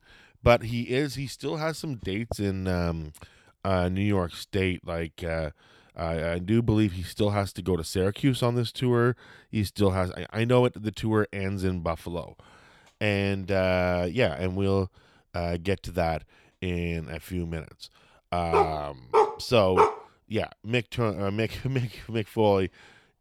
but he is he still has some dates in um, uh, New York State like uh I, I do believe he still has to go to Syracuse on this tour. He still has, I, I know it, the tour ends in Buffalo. And uh, yeah, and we'll uh, get to that in a few minutes. Um, so yeah, Mick, uh, Mick, Mick, Mick Foley,